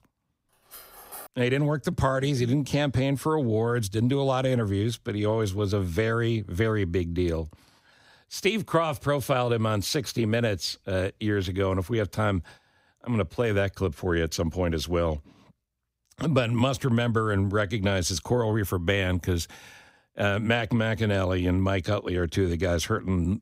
and he didn't work the parties he didn't campaign for awards didn't do a lot of interviews but he always was a very very big deal steve croft profiled him on 60 minutes uh, years ago and if we have time i'm going to play that clip for you at some point as well but must remember and recognize his coral reefer band because uh mac McAnally and mike utley are two of the guys hurting